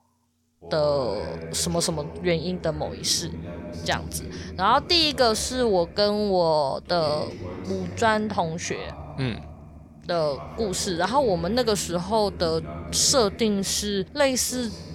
的什么什么原因的某一事这样子。然后第一个是我跟我的五专同学，嗯，的故事、嗯。然后我们那个时候的设定是类似